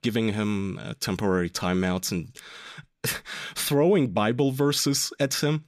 giving him uh, temporary timeouts and throwing Bible verses at him,